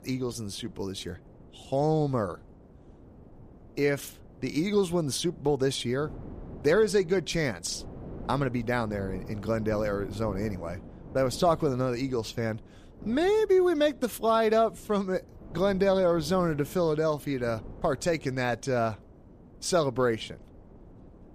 Eagles in the Super Bowl this year. Homer, if the Eagles win the Super Bowl this year, there is a good chance. I'm gonna be down there in, in Glendale, Arizona, anyway. But I was talking with another Eagles fan. Maybe we make the flight up from Glendale, Arizona, to Philadelphia to partake in that uh, celebration.